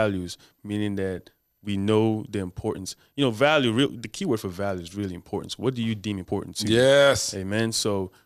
meaning that we know the importance you know value real the key word for value is really importance. what do you deem important to you yes me? amen so